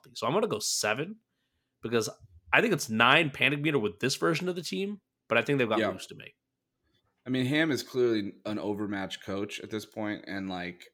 So I'm going to go seven because I think it's nine panic meter with this version of the team, but I think they've got yeah. moves to make. I mean, Ham is clearly an overmatched coach at this point, and like